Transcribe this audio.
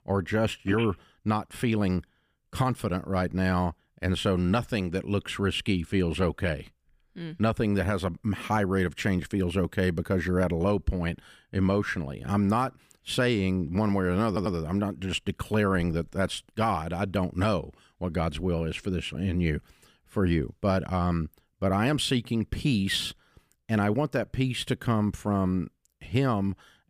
or just you're not feeling confident right now. And so nothing that looks risky feels okay. Mm. Nothing that has a high rate of change feels okay because you're at a low point emotionally. I'm not saying one way or another. I'm not just declaring that that's God. I don't know what God's will is for this in you, for you. But um, but I am seeking peace, and I want that peace to come from Him